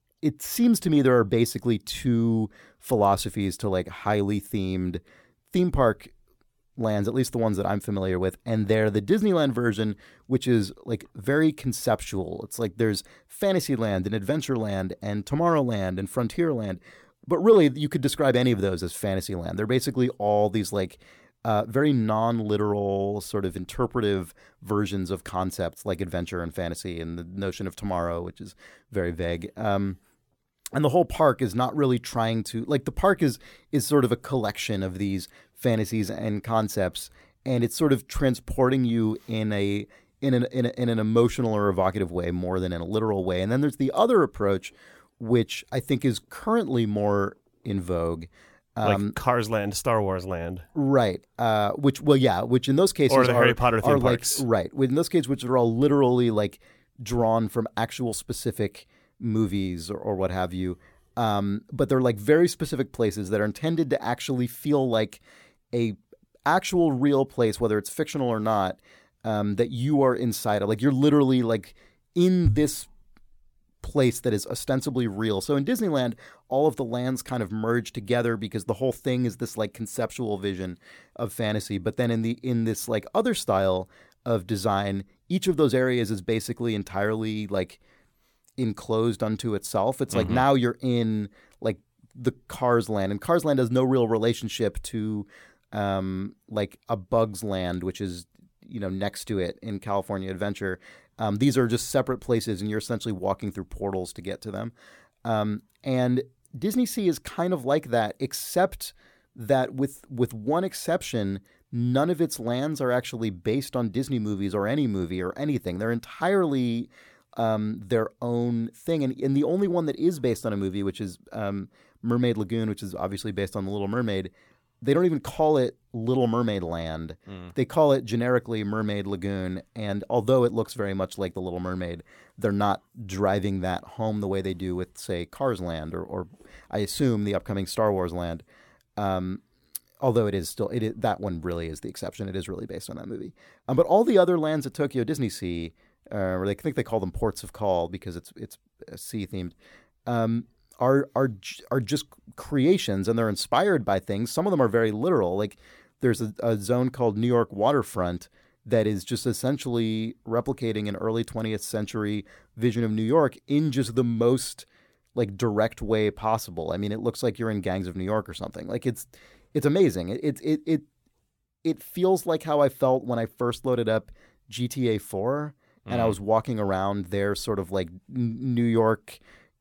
it seems to me there are basically two philosophies to like highly themed theme park lands at least the ones that I'm familiar with and they are the Disneyland version which is like very conceptual it's like there's Fantasyland and Adventureland and Tomorrowland and Frontierland but really you could describe any of those as Fantasyland they're basically all these like uh very non-literal sort of interpretive versions of concepts like adventure and fantasy and the notion of tomorrow which is very vague um and the whole park is not really trying to like the park is is sort of a collection of these fantasies and concepts and it's sort of transporting you in a in an in, a, in an emotional or evocative way more than in a literal way and then there's the other approach which i think is currently more in vogue like Cars Land, um, Star Wars Land, right? Uh, which, well, yeah, which in those cases, or the are, Harry Potter theme parks. Like, right? In those cases, which are all literally like drawn from actual specific movies or, or what have you. Um, but they're like very specific places that are intended to actually feel like a actual real place, whether it's fictional or not. Um, that you are inside of, like you're literally like in this place that is ostensibly real. So in Disneyland, all of the lands kind of merge together because the whole thing is this like conceptual vision of fantasy. But then in the in this like other style of design, each of those areas is basically entirely like enclosed unto itself. It's mm-hmm. like now you're in like the Cars Land and Cars Land has no real relationship to um like a Bugs Land which is you know, next to it in California Adventure. Um, these are just separate places, and you're essentially walking through portals to get to them. Um, and Disney Sea is kind of like that, except that with with one exception, none of its lands are actually based on Disney movies or any movie or anything. They're entirely um, their own thing. and and the only one that is based on a movie, which is um, Mermaid Lagoon, which is obviously based on The Little Mermaid, they don't even call it Little Mermaid Land; mm. they call it generically Mermaid Lagoon. And although it looks very much like the Little Mermaid, they're not driving that home the way they do with, say, Cars Land, or, or I assume the upcoming Star Wars Land. Um, although it is still, it is that one really is the exception. It is really based on that movie. Um, but all the other lands at Tokyo Disney Sea, uh, or they, I think they call them Ports of Call because it's it's sea themed. Um, are, are are just creations and they're inspired by things some of them are very literal like there's a, a zone called New York waterfront that is just essentially replicating an early 20th century vision of New York in just the most like direct way possible i mean it looks like you're in gangs of new york or something like it's it's amazing it it it it, it feels like how i felt when i first loaded up gta 4 mm-hmm. and i was walking around their sort of like n- new york